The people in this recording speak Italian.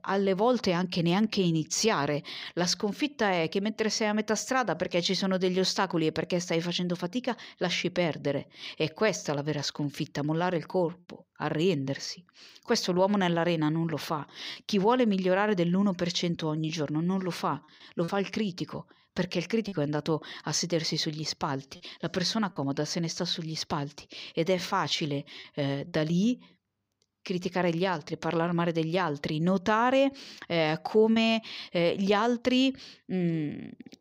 alle volte anche neanche iniziare. La sconfitta Sconfitta è che mentre sei a metà strada, perché ci sono degli ostacoli e perché stai facendo fatica, lasci perdere. E questa è la vera sconfitta, mollare il corpo, arrendersi. Questo l'uomo nell'arena non lo fa. Chi vuole migliorare dell'1% ogni giorno non lo fa. Lo fa il critico, perché il critico è andato a sedersi sugli spalti. La persona comoda se ne sta sugli spalti ed è facile eh, da lì criticare gli altri, parlare male degli altri, notare eh, come eh, gli altri